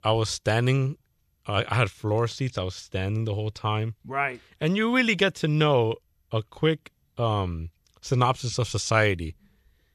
I was standing, I, I had floor seats. I was standing the whole time, right? And you really get to know a quick um synopsis of society